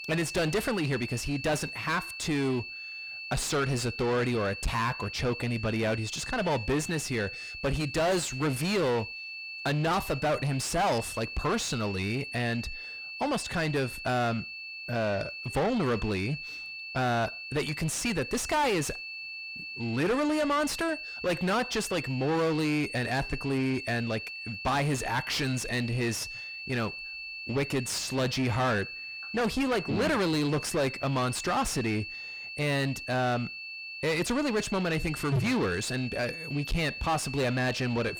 and it's done differently here because he doesn't have to. Assert his authority or attack or choke anybody out. He's just kind of all business here. But he does reveal enough about himself, like personally and almost kind of um, uh, vulnerably, uh, that you can see that this guy is literally a monster. Like, not just like morally and ethically and like by his actions and his, you know, wicked, sludgy heart. No, he like mm. literally looks like a monstrosity and um, it's a really rich moment i think for viewers and uh, we can't possibly imagine what it